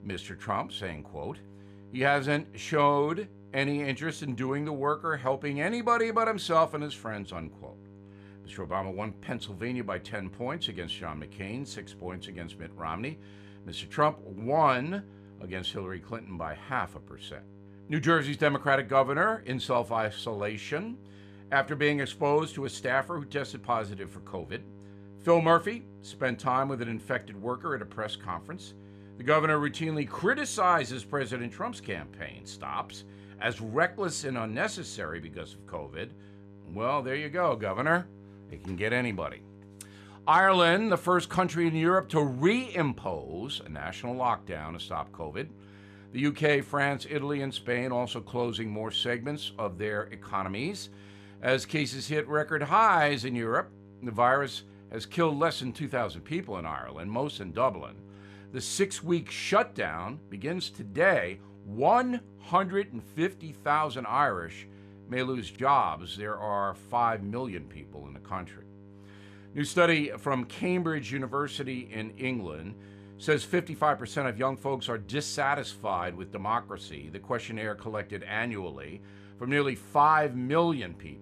mr trump saying quote he hasn't showed any interest in doing the work or helping anybody but himself and his friends unquote. Mr. Obama won Pennsylvania by 10 points against John McCain, six points against Mitt Romney. Mr. Trump won against Hillary Clinton by half a percent. New Jersey's Democratic governor in self isolation after being exposed to a staffer who tested positive for COVID. Phil Murphy spent time with an infected worker at a press conference. The governor routinely criticizes President Trump's campaign stops as reckless and unnecessary because of COVID. Well, there you go, governor. They can get anybody. Ireland, the first country in Europe to reimpose a national lockdown to stop COVID. The UK, France, Italy and Spain also closing more segments of their economies as cases hit record highs in Europe. The virus has killed less than 2,000 people in Ireland, most in Dublin. The six-week shutdown begins today. 150,000 Irish May lose jobs, there are 5 million people in the country. New study from Cambridge University in England says 55% of young folks are dissatisfied with democracy. The questionnaire collected annually from nearly 5 million